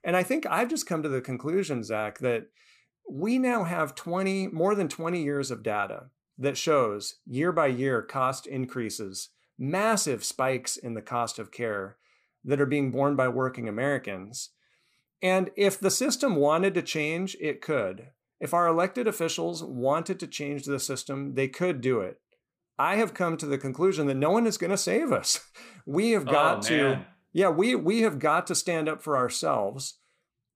and I think I've just come to the conclusion, Zach, that we now have 20 more than 20 years of data that shows year by year cost increases, massive spikes in the cost of care that are being borne by working Americans. And if the system wanted to change, it could. If our elected officials wanted to change the system, they could do it. I have come to the conclusion that no one is going to save us. We have oh, got man. to. Yeah. We, we have got to stand up for ourselves